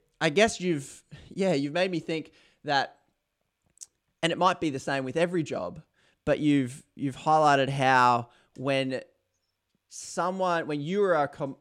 I guess you've, yeah, you've made me think that. And it might be the same with every job, but you've you've highlighted how when someone when you are a com,